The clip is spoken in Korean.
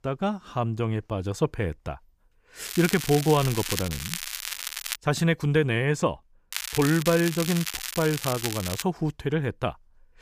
함정에 빠져서 패했다. 이렇게 보고하는 것보다는 자신의 군대 내에서 돌발적인 폭발 사고가 나서 후퇴를 했다.